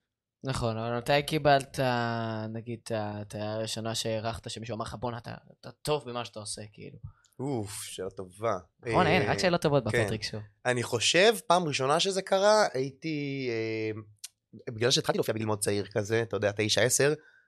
נכון אבל אתה קיבלת נגיד את הראשונה שהערכת שמישהו אמר לך בואנה אתה טוב במה שאתה עושה כאילו אוף, שאלה טובה. נכון, אין, רק שאלות טובות בפוטריקס. אני חושב, פעם ראשונה שזה קרה, הייתי... בגלל שהתחלתי להופיע בגיל מאוד צעיר כזה, אתה יודע, תשע, עשר,